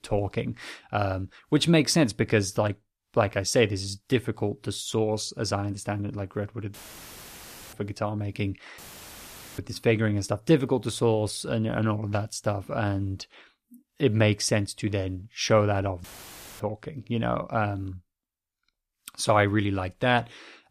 talking um, which makes sense because, like like I say, this is difficult to source as I understand it, like redwood of this suitable for guitar making. with this figuring and stuff, difficult to source, and and all of that stuff, and it makes sense to then show that off, talking, you know. Um, so I really like that.